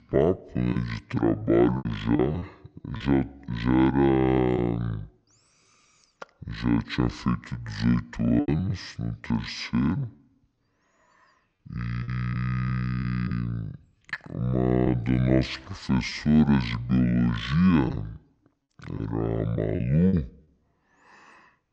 papo né de trabalho já eu já já era já tinha feito 18 anos no terceiro e uma das nossas professoras de biologia era a Malu